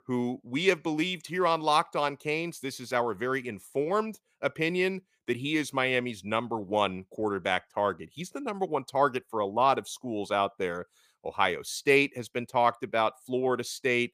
who we have believed here on Locked on Canes, this is our very informed opinion that he is Miami's number one quarterback target. He's the number one target for a lot of schools out there. Ohio State has been talked about, Florida